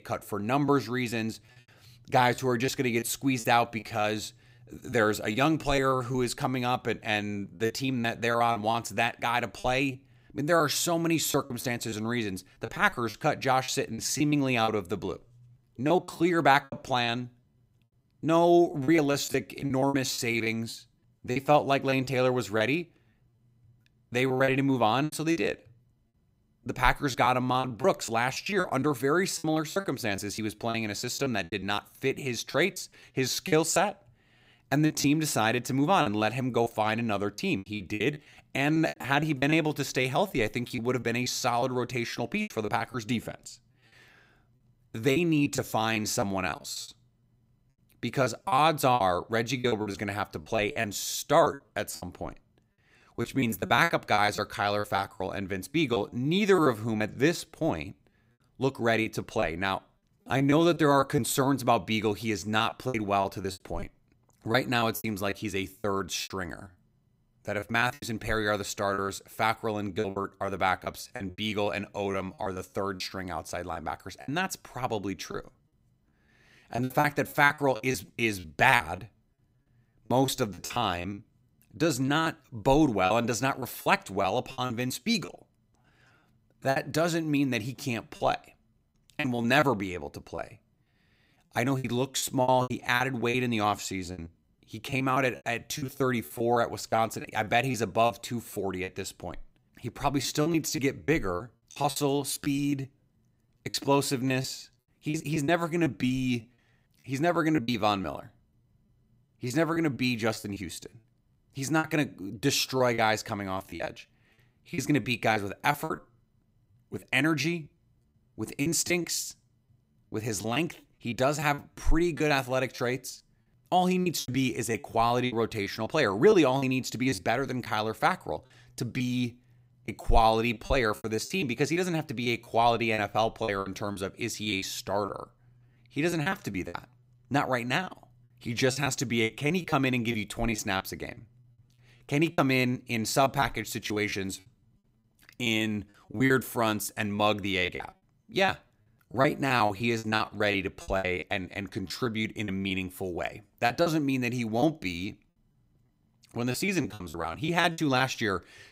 cut for numbers reasons, guys who are just going to get squeezed out because there's a young player who is coming up and, and the team that they're on wants that guy to play. I mean, there are so many circumstances and reasons. The Packers cut Josh Sitton seemingly out of the blue. No clear backup plan, no realistic, enormous savings. They felt like Lane Taylor was ready. They were ready to move on, and so they did. The Packers got Ahmad Brooks last year under very similar circumstances. He was playing in a system that did not fit his traits, his skill set. And the team decided to move on and let him go find another team. He did. And had he been able to stay healthy, I think he would have been a solid rotational piece for the Packers' defense. They need to find someone else because odds are Reggie Gilbert is going to have to play and start at some point, which means the backup guys are Kyler Fackerl and Vince Beagle, neither of whom at this point look ready to play. Now, I know that there are concerns about Beagle. He has not played well to this point. Right now, it seems like he's a third stringer. That if Matthews and Perry are the starters, Fackerl and Gilbert are the backups, and Beagle and Odom are the third string outside linebackers. And that's probably true. And the fact that Fackrell is is bad most of the time does not bode well and does not reflect well upon Vince Beagle. That doesn't mean that he can't play and will never be able to play. I know he looks small. He added weight in the offseason. He came out at, at 234 at Wisconsin. I bet he's above 240 at this point. He probably still needs to get bigger. Hustle, speed, explosiveness. He's he's never gonna be he's never gonna be Von Miller. He's never gonna be Justin Houston. He's not gonna destroy guys coming off the edge. He's gonna beat guys with effort, with energy, with instincts, with his length. He does have pretty good athletic traits. All he needs to be is a quality rotational player. Really, all he needs to be is better than Kyler Fackrell to be a quality player for this team because he doesn't have to be a quality NFL player in terms of is he a starter? He doesn't have to be that. Not right now. He just has to be a can he come in and give you 20 snaps a game? Can he come in in sub package situations in weird fronts and mug the A gap? Yeah. Right now, he is not ready to play and, and contribute in a meaningful way. That doesn't mean that he won't be when the season comes around. He had to last year